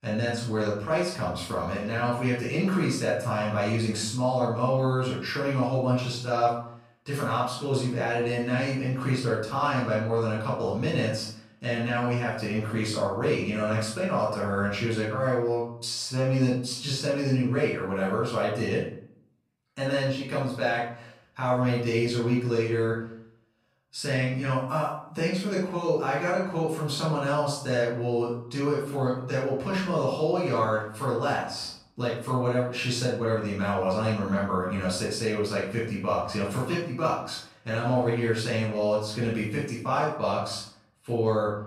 And that's where the price comes from. And now, if we have to increase that time by using smaller mowers or trimming a whole bunch of stuff, Different obstacles you've added in. Now you've increased our time by more than a couple of minutes, and now we have to increase our rate. You know, and I explained all that to her, and she was like, "All right, well, send me the just send me the new rate or whatever." So I did, and then she comes back, however many days or week later, saying, "You know, uh, thanks for the quote. I got a quote from someone else that will do it for that will push mow the whole yard for less." Like for whatever she said, whatever the amount was, I don't even remember, you know, say, say it was like 50 bucks, you know, for 50 bucks. And I'm over here saying, well, it's going to be 55 bucks for